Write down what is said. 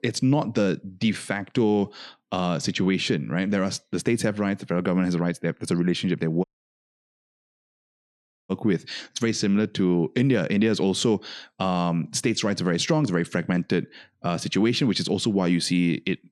it's not the de facto uh, situation, right? There are the states have rights. The federal government has rights. There's a relationship they work with. It's very similar to India. India is also um, states' rights are very strong. It's very fragmented. Uh, situation, which is also why you see it